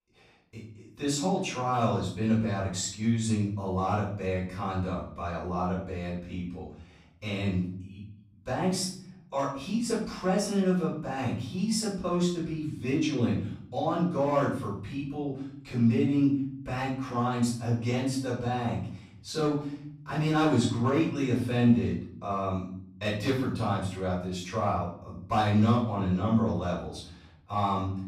it, this whole trial has been about excusing a lot of bad conduct by a lot of bad people. And he, banks are he's a president of a bank. He's supposed to be vigilant, on guard for people committing bank crimes against the bank. So I mean, I was greatly offended um, at different times throughout this trial by a no- on a number of levels. Um,